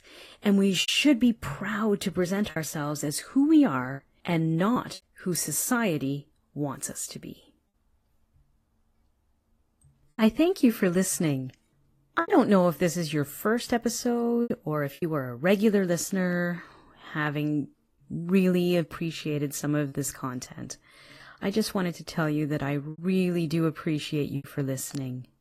and we should be proud to present ourselves as who we are and not who society wants us to be i thank you for listening i don't know if this is your first episode or if you are a regular listener having really appreciated some of this content i just wanted to tell you that i really do appreciate you for listening